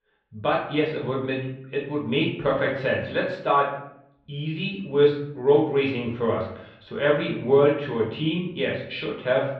but yes, it would, make, it would make perfect sense. Let's start easy with road racing first. So, every world tour team, yes, should have